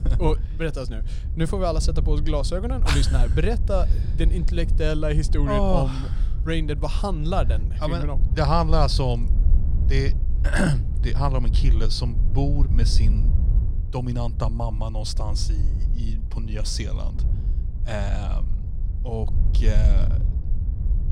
och berättas nu. Nu får vi alla sätta på oss glasögonen och lyssna här. Berätta den intellektuella historien oh. om Braindead. Vad handlar den ja, men, om? Det handlar alltså om? Det, det handlar om en kille som bor med sin dominanta mamma någonstans i, i, på Nya Zeeland. Eh, och,